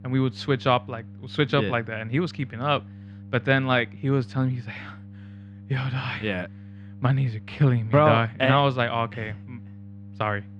and we would switch up like switch up yeah. like that, and he was keeping up, but then like he was telling me he's like, "Yo, die." Yeah. My knees are killing me. Bro, dog. And, and I was like, oh, okay, sorry.